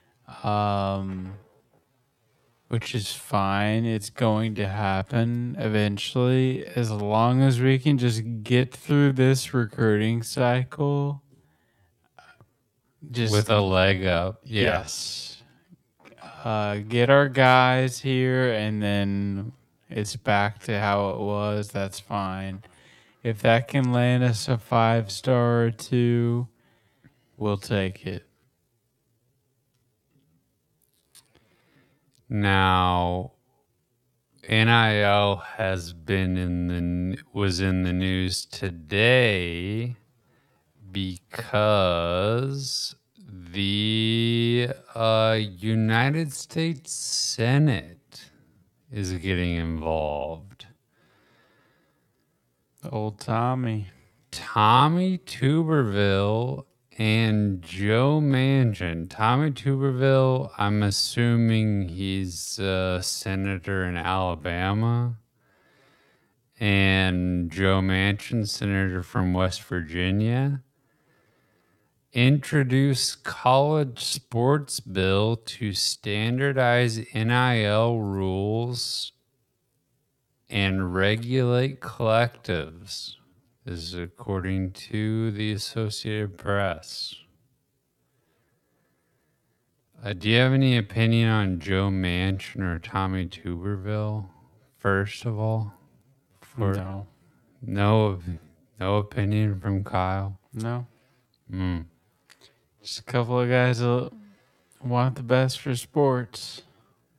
Um which is fine it's going to happen eventually as long as we can just get through this recruiting cycle just with a leg up yes yeah. uh, get our guys here and then it's back to how it was that's fine if that can land us a five star or two we'll take it now nil has been in the was in the news today because the uh, united states senate is getting involved old tommy tommy tuberville and joe manchin tommy tuberville i'm assuming he's a senator in alabama and joe manchin senator from west virginia introduced college sports bill to standardize nil rules and regulate collectives this is according to the associated press uh, do you have any opinion on joe manchin or tommy tuberville first of all for no. no No opinion from kyle no mm. just a couple of guys that want the best for sports